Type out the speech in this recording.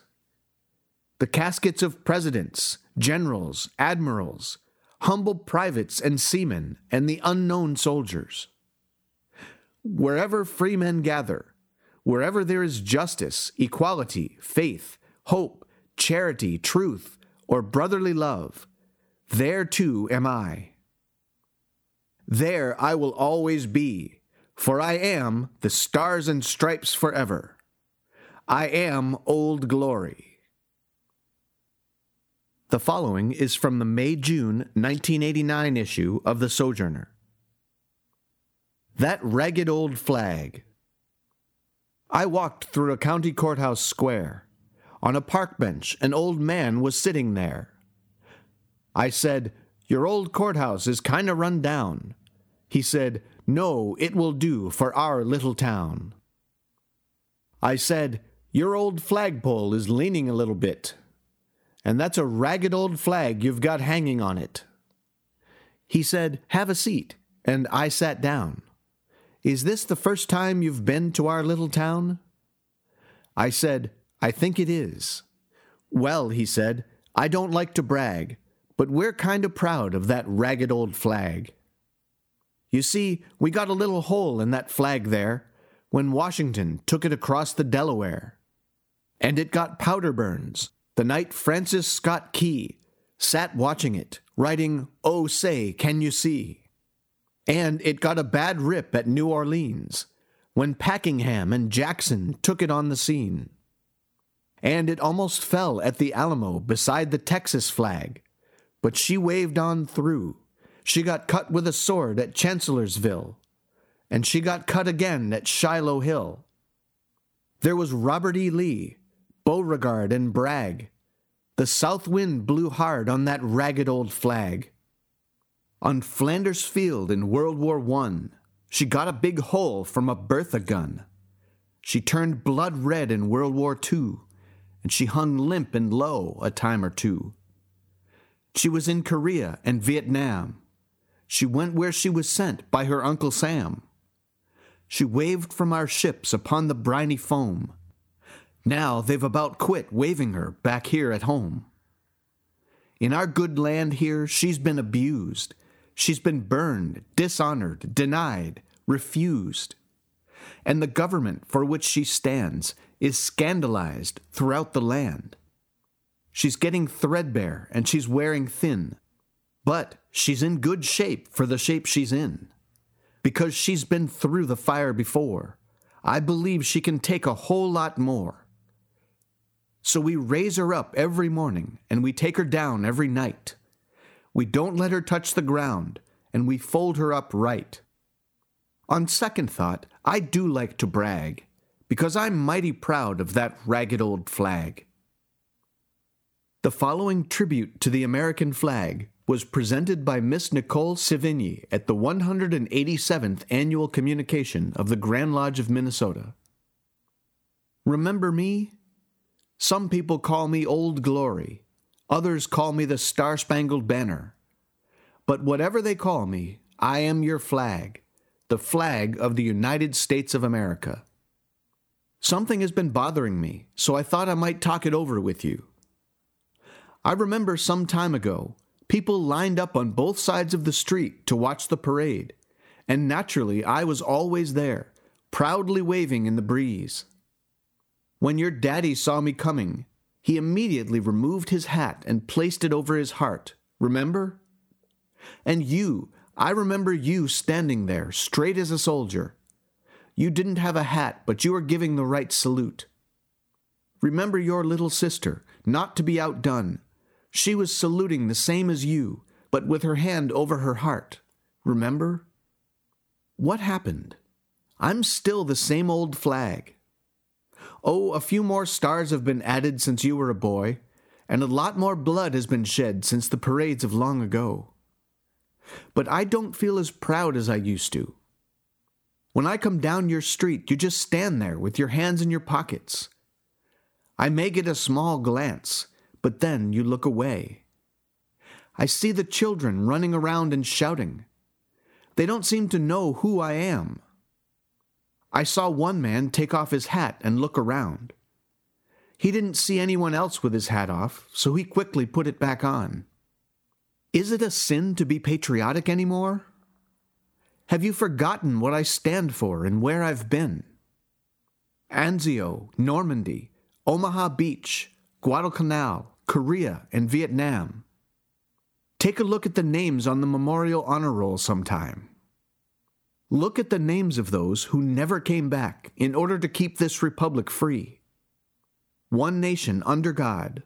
the caskets of presidents generals admirals humble privates and seamen and the unknown soldiers Wherever free men gather, wherever there is justice, equality, faith, hope, charity, truth, or brotherly love, there too am I. There I will always be, for I am the stars and stripes forever. I am old glory. The following is from the May-June 1989 issue of the Sojourner. That ragged old flag. I walked through a county courthouse square. On a park bench, an old man was sitting there. I said, Your old courthouse is kind of run down. He said, No, it will do for our little town. I said, Your old flagpole is leaning a little bit, and that's a ragged old flag you've got hanging on it. He said, Have a seat, and I sat down. Is this the first time you've been to our little town? I said, I think it is. Well, he said, I don't like to brag, but we're kind of proud of that ragged old flag. You see, we got a little hole in that flag there when Washington took it across the Delaware, and it got powder burns the night Francis Scott Key sat watching it, writing, Oh, say, can you see? And it got a bad rip at New Orleans, When Packingham and Jackson took it on the scene. And it almost fell at the Alamo beside the Texas flag, But she waved on through. She got cut with a sword at Chancellorsville, And she got cut again at Shiloh Hill. There was Robert E. Lee, Beauregard, and Bragg. The South wind blew hard on that ragged old flag. On Flanders Field in World War One, She got a big hole from a Bertha gun. She turned blood red in World War Two, And she hung limp and low a time or two. She was in Korea and Vietnam. She went where she was sent by her Uncle Sam. She waved from our ships upon the briny foam. Now they've about quit waving her back here at home. In our good land here, she's been abused. She's been burned, dishonored, denied, refused. And the government for which she stands is scandalized throughout the land. She's getting threadbare and she's wearing thin. But she's in good shape for the shape she's in. Because she's been through the fire before, I believe she can take a whole lot more. So we raise her up every morning and we take her down every night. We don't let her touch the ground, and we fold her up right. On second thought, I do like to brag, because I'm mighty proud of that ragged old flag. The following tribute to the American flag was presented by Miss Nicole Sivigny at the 187th Annual Communication of the Grand Lodge of Minnesota. Remember me? Some people call me Old Glory. Others call me the Star Spangled Banner. But whatever they call me, I am your flag, the flag of the United States of America. Something has been bothering me, so I thought I might talk it over with you. I remember some time ago people lined up on both sides of the street to watch the parade, and naturally I was always there, proudly waving in the breeze. When your daddy saw me coming, he immediately removed his hat and placed it over his heart. Remember? And you, I remember you standing there, straight as a soldier. You didn't have a hat, but you are giving the right salute. Remember your little sister, not to be outdone. She was saluting the same as you, but with her hand over her heart. Remember? What happened? I'm still the same old flag. Oh, a few more stars have been added since you were a boy, and a lot more blood has been shed since the parades of long ago. But I don't feel as proud as I used to. When I come down your street you just stand there with your hands in your pockets. I may get a small glance, but then you look away. I see the children running around and shouting. They don't seem to know who I am. I saw one man take off his hat and look around. He didn't see anyone else with his hat off, so he quickly put it back on. Is it a sin to be patriotic anymore? Have you forgotten what I stand for and where I've been? Anzio, Normandy, Omaha Beach, Guadalcanal, Korea, and Vietnam. Take a look at the names on the memorial honor roll sometime. Look at the names of those who never came back in order to keep this republic free. One nation under God.